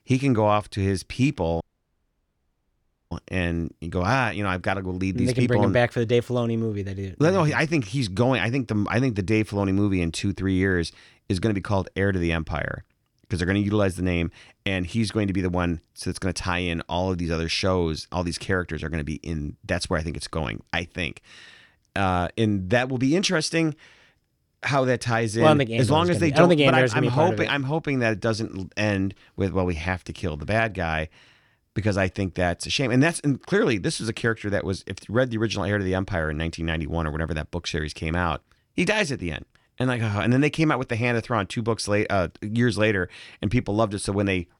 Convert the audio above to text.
He can go off to his people and go. Ah, you know, I've got to go lead and these people. They can people. bring him back and, for the Dave Filoni movie. that he, No, he, I think he's going. I think the I think the Dave Filoni movie in two three years is going to be called Heir to the Empire because they're going to utilize the name, and he's going to be the one So that's going to tie in all of these other shows. All these characters are going to be in. That's where I think it's going. I think, uh, and that will be interesting. How that ties in? Well, as England's long as they be, don't, don't but I'm, I'm hoping I'm hoping that it doesn't end with well, we have to kill the bad guy, because I think that's a shame. And that's and clearly this is a character that was if you read the original heir to the empire in 1991 or whenever that book series came out, he dies at the end. And like, oh, and then they came out with the hand of thrawn two books late uh, years later, and people loved it. So when they